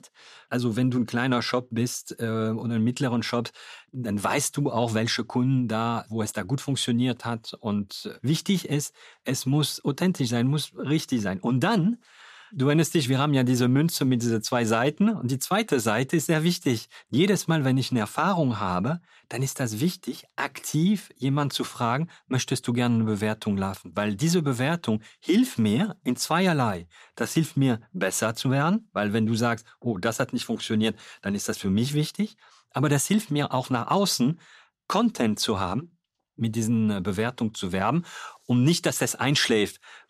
Also wenn du ein kleiner Shop bist äh, oder ein mittlerer Shop, dann weißt du auch, welche Kunden da, wo es da gut funktioniert hat. Und wichtig ist, es muss authentisch sein, muss richtig sein. Und dann. Du erinnerst dich, wir haben ja diese Münze mit diesen zwei Seiten. Und die zweite Seite ist sehr wichtig. Jedes Mal, wenn ich eine Erfahrung habe, dann ist das wichtig, aktiv jemand zu fragen, möchtest du gerne eine Bewertung laufen? Weil diese Bewertung hilft mir in zweierlei. Das hilft mir, besser zu werden. Weil wenn du sagst, oh, das hat nicht funktioniert, dann ist das für mich wichtig. Aber das hilft mir auch nach außen, Content zu haben mit diesen Bewertungen zu werben, um nicht, dass das einschläft.